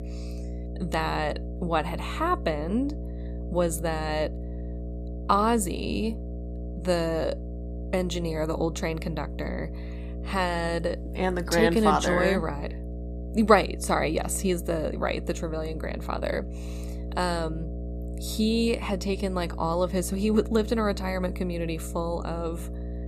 that what had happened was that Ozzy the engineer the old train conductor had and the grandfather right right sorry yes he's the right the Trevillian grandfather um he had taken like all of his so he lived in a retirement community full of